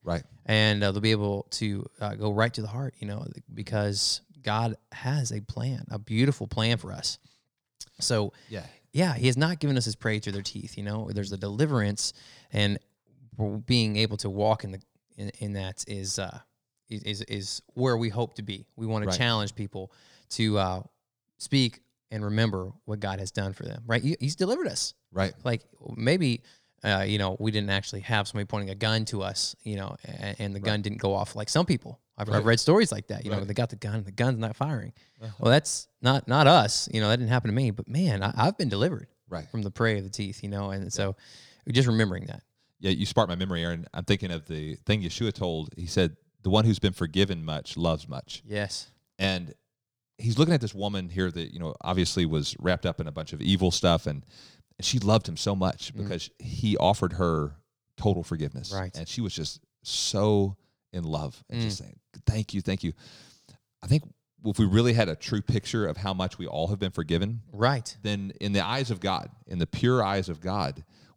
right and uh, they'll be able to uh, go right to the heart you know because god has a plan a beautiful plan for us so yeah yeah he has not given us his prey through their teeth you know there's a deliverance and being able to walk in the in, in that is uh, is is where we hope to be. We want right. to challenge people to uh, speak and remember what God has done for them. Right, He's delivered us. Right, like maybe uh, you know we didn't actually have somebody pointing a gun to us, you know, and, and the right. gun didn't go off. Like some people, I've, right. I've read stories like that. You right. know, they got the gun, and the gun's not firing. Uh-huh. Well, that's not not us. You know, that didn't happen to me, but man, I, I've been delivered right. from the prey of the teeth. You know, and yeah. so just remembering that. Yeah, you sparked my memory, Aaron. I'm thinking of the thing Yeshua told. He said, "The one who's been forgiven much loves much." Yes. And he's looking at this woman here that you know obviously was wrapped up in a bunch of evil stuff, and she loved him so much because mm. he offered her total forgiveness, right? And she was just so in love and mm. just saying, "Thank you, thank you." I think if we really had a true picture of how much we all have been forgiven, right? Then in the eyes of God, in the pure eyes of God.